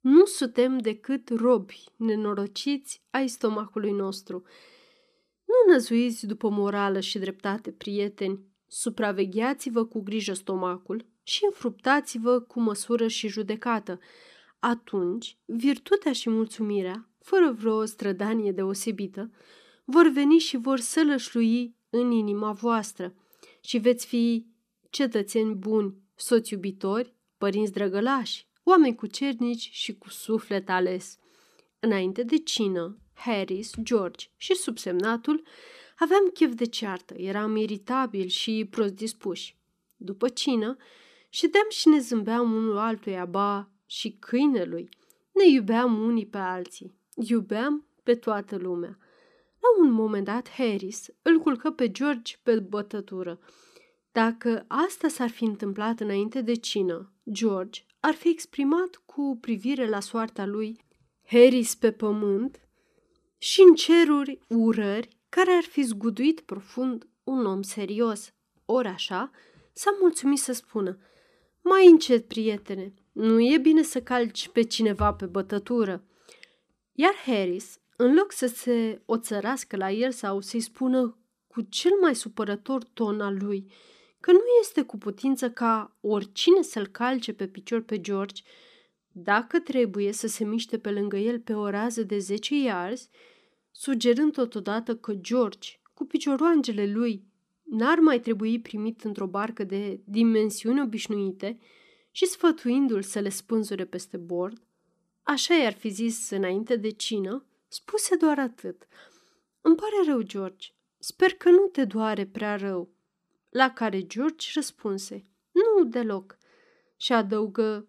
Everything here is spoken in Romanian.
Nu suntem decât robi nenorociți ai stomacului nostru. Nu năzuiți după morală și dreptate, prieteni, supravegheați-vă cu grijă stomacul și înfruptați-vă cu măsură și judecată. Atunci, virtutea și mulțumirea, fără vreo strădanie deosebită, vor veni și vor sălășlui în inima voastră și veți fi cetățeni buni, soți iubitori, părinți drăgălași, oameni cu cernici și cu suflet ales. Înainte de cină, Harris, George și subsemnatul Aveam chef de ceartă, eram iritabil și prost dispuși. După cină, ședeam și ne zâmbeam unul altuia, ba și câinelui. Ne iubeam unii pe alții, iubeam pe toată lumea. La un moment dat, Harris îl culcă pe George pe bătătură. Dacă asta s-ar fi întâmplat înainte de cină, George ar fi exprimat cu privire la soarta lui Harris pe pământ și în ceruri urări, care ar fi zguduit profund un om serios. Ori așa, s-a mulțumit să spună, mai încet, prietene, nu e bine să calci pe cineva pe bătătură. Iar Harris, în loc să se oțărască la el sau să-i spună cu cel mai supărător ton al lui, că nu este cu putință ca oricine să-l calce pe picior pe George, dacă trebuie să se miște pe lângă el pe o rază de 10 iarzi, sugerând totodată că George, cu picioroangele lui, n-ar mai trebui primit într-o barcă de dimensiuni obișnuite și sfătuindu-l să le spânzure peste bord, așa i-ar fi zis înainte de cină, spuse doar atât. Îmi pare rău, George, sper că nu te doare prea rău. La care George răspunse, nu deloc, și adăugă,